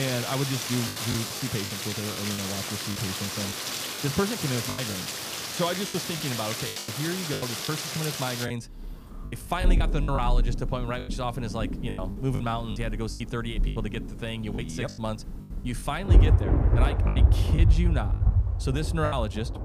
I would just do, do see patients with her or you know watch her see patients. And this person came in with migraines, so I just was thinking about, okay, so here you go. This person's coming in with migraines. They finally got the neurologist appointment right, which often mm-hmm. is like you know moving mountains. You had to go see thirty eight people to get the thing. You wait yep. six months, you finally get there, and I, I kid you not. So this neurologist.